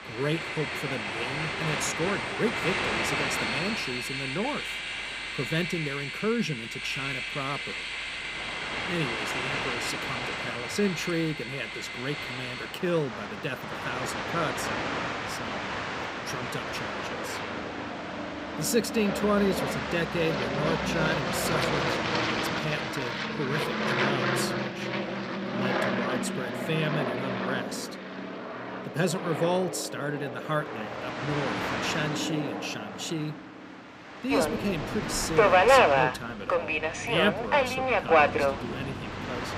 great hope for the Ming and had scored great victories against the Manchus in the north, preventing their incursion into China proper. Anyways, the emperor succumbed to palace intrigue and had this great commander killed by the death of a thousand cuts on some trumped up charges. The 1620s was a decade where North China was suffering from one of its patented horrific droughts, which led to widespread famine and unrest. The peasant revolts started in the heartland, up north in Shanxi and Shanxi. These became pretty serious in no time at all. The emperor was sort of powerless to do anything because